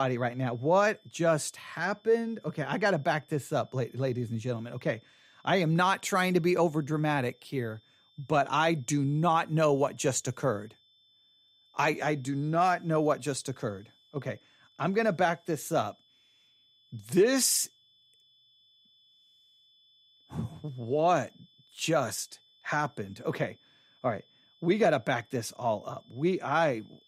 right now what just happened okay I gotta back this up ladies and gentlemen okay I am not trying to be over dramatic here but I do not know what just occurred I, I do not know what just occurred okay I'm gonna back this up this what just happened okay? all right we got to back this all up we i